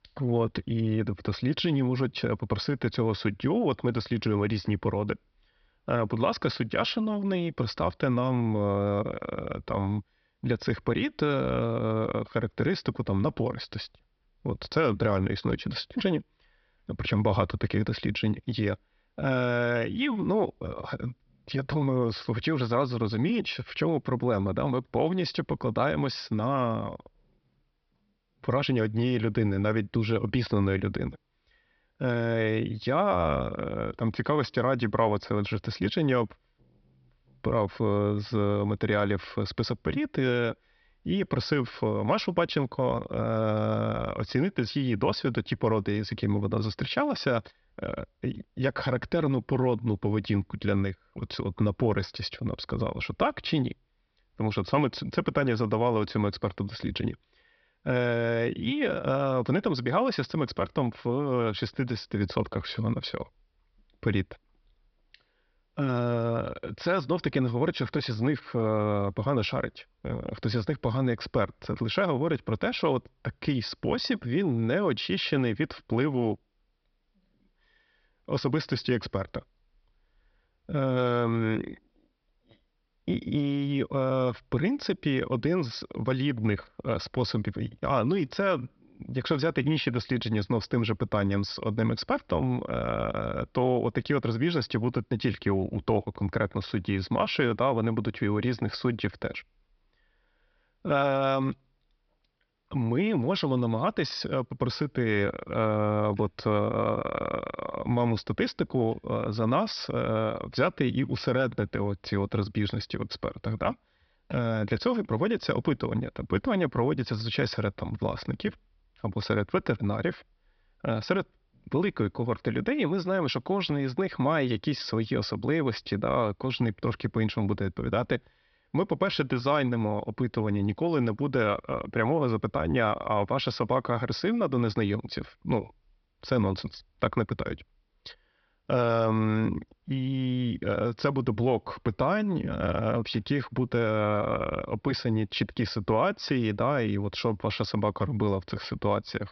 От, і досліджені можуть попросити цього суддю, От ми досліджуємо різні породи. Будь ласка, суддя, шановний, представте нам там, для цих порід характеристику там, напористості. От, це реально існуючі дослідження, причому багато таких досліджень є. І, ну, я думаю, слухачі вже зараз розуміють, в чому проблема. Да? Ми повністю покладаємось на. Пораження однієї людини, навіть дуже обізнаної людини. Я там в цікавості раді брав оце вже дослідження. Вбрав з матеріалів список політ і просив Машу Баченко оцінити з її досвіду, ті породи, з якими вона зустрічалася, як характерну породну поведінку для них, оцю от, напористість. Вона б сказала, що так чи ні? Тому що саме це питання задавали цьому експерту в дослідженні. Е, і е, вони там збігалися з цим експертом в 60%. всього-на-всього. Це знов таки не говорить, що хтось із них погано шарить, е, хтось із них поганий експерт. Це лише говорить про те, що от такий спосіб він не очищений від впливу особистості експерта. Е, і, і в принципі, один з валідних способів а ну і це якщо взяти інші дослідження знов з тим же питанням з одним експертом, то такі от розбіжності будуть не тільки у, у того конкретно судді з Машею, вони будуть і у різних суддів теж. Ми можемо намагатись попросити от, маму статистику за нас взяти і усередити ці от розбіжності в експертах. Да? Для цього і проводяться опитування. Та опитування проводяться зазвичай, серед там, власників або серед ветеринарів, серед великої когорти людей. І Ми знаємо, що кожен із них має якісь свої особливості. Да? кожен трошки по іншому буде відповідати. Ми, по-перше, дизайнимо опитування. Ніколи не буде прямого запитання, а ваша собака агресивна до незнайомців? Ну, це нонсенс. Так не питають. Ем, і це буде блок питань, в яких буде описані чіткі ситуації, да, і от, що б ваша собака робила в цих